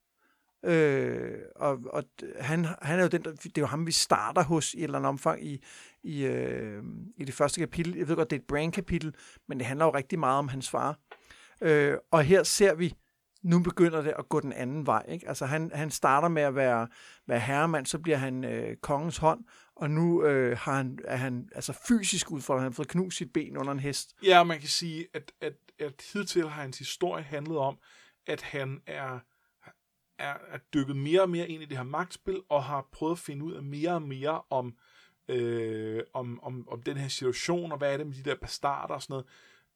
øh, og, og han, han, er jo den, det er jo ham, vi starter hos i et eller andet omfang i, i, øh, i det første kapitel. Jeg ved godt, det er et kapitel, men det handler jo rigtig meget om hans far. Øh, og her ser vi nu begynder det at gå den anden vej. Ikke? Altså han, han, starter med at være, være herremand, så bliver han øh, kongens hånd, og nu øh, har han, er han altså fysisk udfordret, han har fået knust sit ben under en hest. Ja, man kan sige, at, at, at tid til har hans historie handlet om, at han er, er, er dykket mere og mere ind i det her magtspil, og har prøvet at finde ud af mere og mere om, øh, om, om, om den her situation, og hvad er det med de der bastarder og sådan noget.